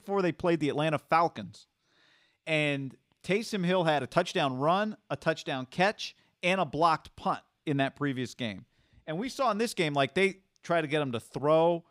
they played the Atlanta Falcons and Taysom Hill had a touchdown run, a touchdown catch, and a blocked punt in that previous game and we saw in this game like they tried to get him to throw